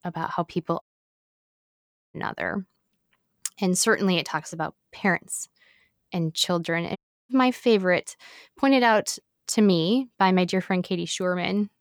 about how people another, and certainly it talks about parents and children. And of my favorite pointed out to me by my dear friend Katie Shorman